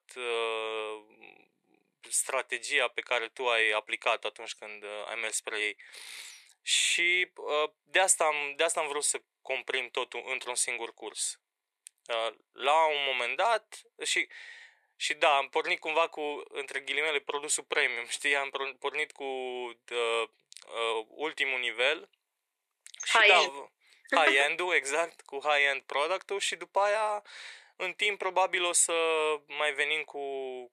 strategia pe care tu ai aplicat atunci când ai mers spre ei. Și de asta am, de asta am vrut să comprim totul într-un singur curs. Dar la un moment dat și... Și da, am pornit cumva cu între ghilimele produsul premium, știi? am pr- pornit cu uh, uh, ultimul nivel. High și end. da. Uh, high end, exact, cu high end product-ul și după aia în timp probabil o să mai venim cu,